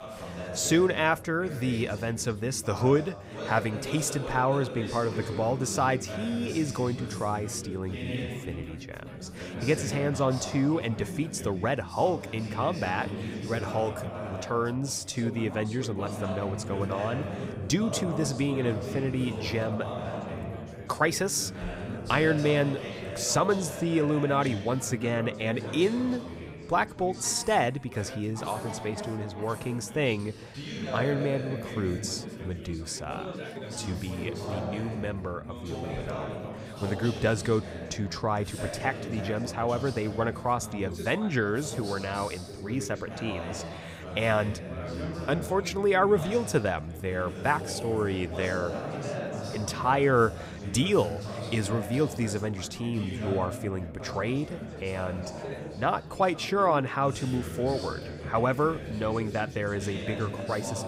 Soon after the events of this, the Hood, having tasted power as being part of the Cabal, decides he is going to try stealing the Infinity Gems. He gets his hands on two and defeats the Red Hulk in combat. The Red Hulk returns to the Avengers and lets them know what's going on. Due to this being an Infinity Gem crisis, Iron Man summons the Illuminati once again and in. Black Bolt's stead, because he is off in space doing his War Kings thing, Iron Man recruits Medusa to be the new member of the Illuminati. When the group does go to try to protect the gems, however, they run across the Avengers, who are now in three separate teams, and unfortunately are revealed to them. Their backstory, their entire deal is revealed to these Avengers teams who are feeling betrayed and. Not quite sure on how to move forward. However, knowing that there is a bigger crisis